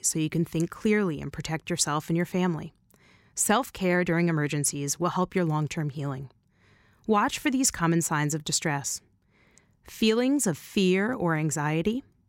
so you can think clearly and protect yourself and your family. Self care during emergencies will help your long term healing. Watch for these common signs of distress feelings of fear or anxiety.